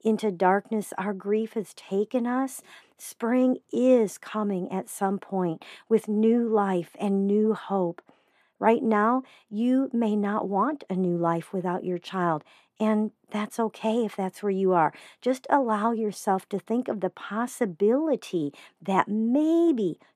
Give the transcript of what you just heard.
into darkness our grief has taken us, spring is coming at some point with new life and new hope. Right now, you may not want a new life without your child. And that's okay if that's where you are. Just allow yourself to think of the possibility that maybe